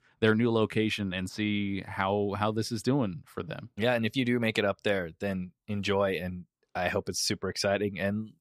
their new location and see how how this is doing for them. Yeah, and if you do make it up there, then enjoy and i hope it's super exciting and